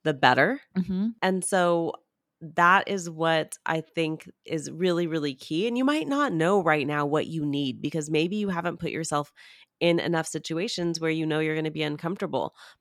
the better. Mm-hmm. And so, that is what I think is really, really key. And you might not know right now what you need because maybe you haven't put yourself in enough situations where you know you're going to be uncomfortable.